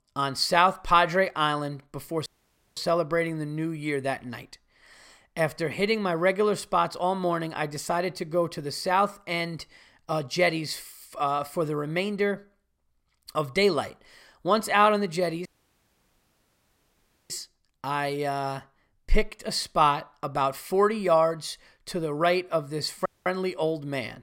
on south padre island before celebrating the new year that night after hitting my regular spots all morning i decided to go to the south end uh, jetties f- uh, for the remainder of daylight once out on the jetties i uh, picked a spot about forty yards to the right of this friendly old man.